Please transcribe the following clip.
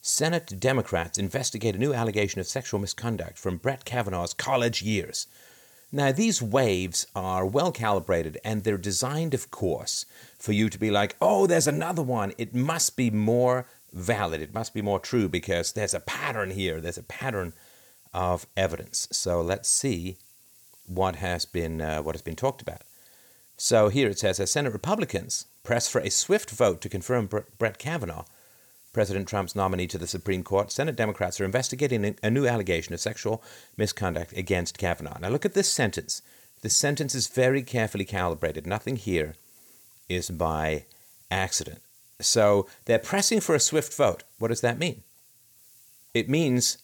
Senate Democrats investigate a new allegation of sexual misconduct from Brett Kavanaugh's college years. Now, these waves are well calibrated and they're designed, of course, for you to be like, oh, there's another one. It must be more valid. It must be more true because there's a pattern here. There's a pattern of evidence. So let's see. What has been uh, what has been talked about. So here it says As Senate Republicans press for a swift vote to confirm Bre- Brett Kavanaugh, President Trump's nominee to the Supreme Court, Senate Democrats are investigating a new allegation of sexual misconduct against Kavanaugh. Now look at this sentence. The sentence is very carefully calibrated. Nothing here is by accident. So they're pressing for a swift vote. What does that mean? It means,